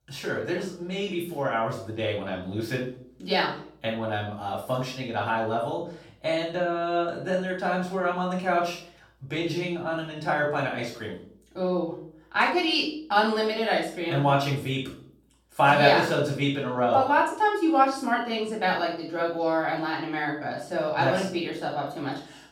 Sure, there's maybe four hours of the day when I'm lucid, yeah, and when I'm uh, functioning at a high level, and uh, then there are times where I'm on the couch, binging on an entire pint of ice cream. Oh, I could eat unlimited ice cream and watching Veep. Five yeah. episodes of Eep in a row, but lots of times you watch smart things about like the drug war and Latin America. So That's... I wouldn't beat yourself up too much.